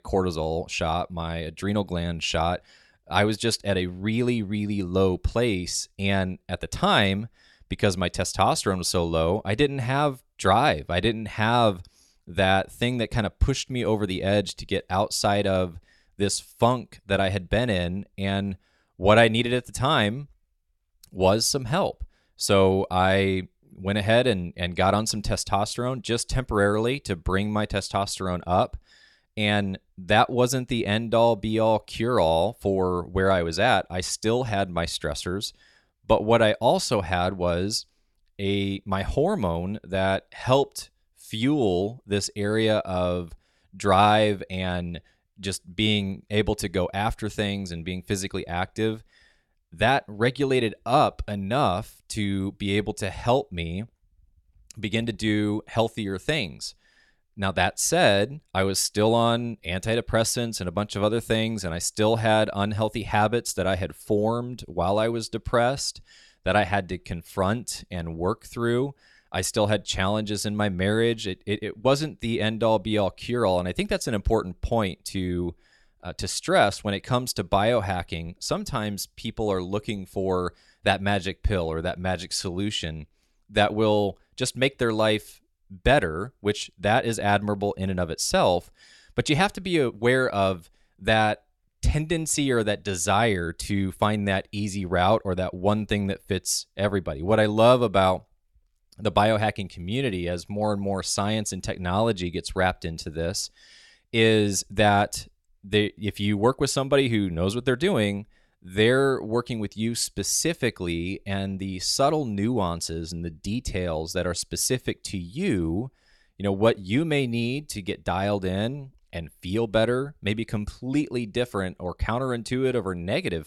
cortisol shot, my adrenal gland shot, I was just at a really, really low place. And at the time, because my testosterone was so low, I didn't have drive. I didn't have that thing that kind of pushed me over the edge to get outside of this funk that i had been in and what i needed at the time was some help so i went ahead and, and got on some testosterone just temporarily to bring my testosterone up and that wasn't the end all be all cure all for where i was at i still had my stressors but what i also had was a my hormone that helped Fuel this area of drive and just being able to go after things and being physically active that regulated up enough to be able to help me begin to do healthier things. Now, that said, I was still on antidepressants and a bunch of other things, and I still had unhealthy habits that I had formed while I was depressed that I had to confront and work through. I still had challenges in my marriage. It, it, it wasn't the end all, be all, cure all, and I think that's an important point to uh, to stress when it comes to biohacking. Sometimes people are looking for that magic pill or that magic solution that will just make their life better, which that is admirable in and of itself. But you have to be aware of that tendency or that desire to find that easy route or that one thing that fits everybody. What I love about the biohacking community, as more and more science and technology gets wrapped into this, is that they, if you work with somebody who knows what they're doing, they're working with you specifically, and the subtle nuances and the details that are specific to you, you know, what you may need to get dialed in and feel better, may be completely different or counterintuitive or